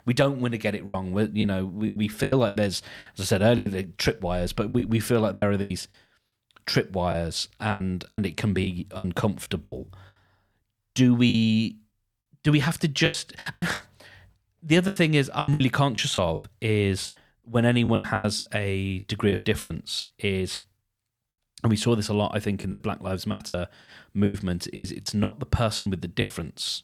we don't want to get it wrong we you know we, we feel like there's as i said earlier the tripwires but we we feel like there are these tripwires and and it can be uncomfortable do we do we have to just the other thing is i'm really conscious of is when anyone has a degree of difference is and we saw this a lot, I think, in the Black Lives Matter movement. Is it's not the person with the difference;